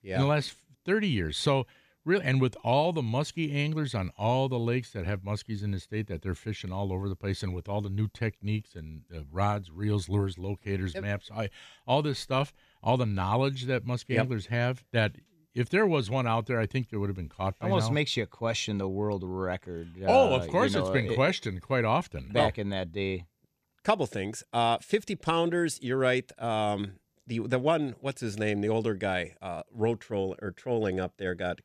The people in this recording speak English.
in the last 30 years so real and with all the musky anglers on all the lakes that have muskies in the state that they're fishing all over the place and with all the new techniques and the rods reels lures locators yep. maps all this stuff all the knowledge that musky yep. anglers have that if there was one out there, I think there would have been caught. Almost by now. makes you question the world record. Oh, uh, of course, you know, it's been questioned it, quite often. Back oh. in that day, couple things: uh, fifty pounders. You're right. Um the, the one, what's his name? The older guy, uh, road troll or trolling up there, got